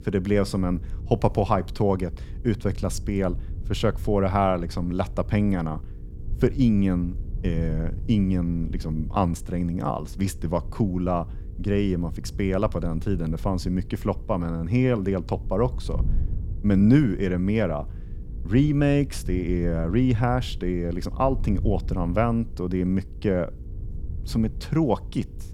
För Det blev som en hoppa på hype-tåget, utveckla spel, försök få det här liksom, lätta pengarna för ingen, eh, ingen liksom, ansträngning alls. Visst, det var coola grejer man fick spela på den tiden. Det fanns ju mycket floppar, men en hel del toppar också. Men nu är det mera remakes, det är rehash, det är liksom allting återanvänt och det är mycket som är tråkigt